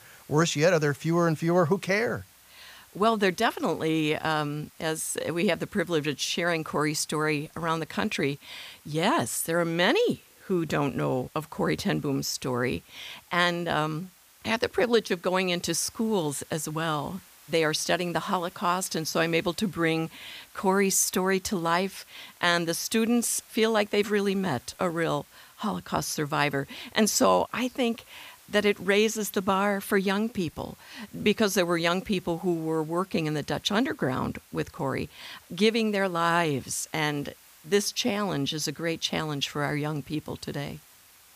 worse yet, are there fewer and fewer who care? Well, there definitely. Um, as we have the privilege of sharing Corey's story around the country, yes, there are many who don't know of Corey Tenboom's story, and um, I have the privilege of going into schools as well. They are studying the Holocaust, and so I'm able to bring Corey's story to life. And the students feel like they've really met a real Holocaust survivor. And so I think that it raises the bar for young people, because there were young people who were working in the Dutch underground with Corey, giving their lives. And this challenge is a great challenge for our young people today.